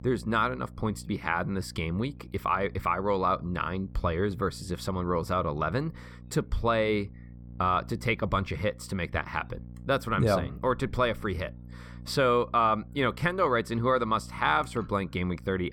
there's not enough points to be had in this game week if I if I roll out nine players versus if someone rolls out eleven to play uh, to take a bunch of hits to make that happen. That's what I'm yep. saying, or to play a free hit. So, um, you know, Kendall writes, in, who are the must-haves for blank game week 30?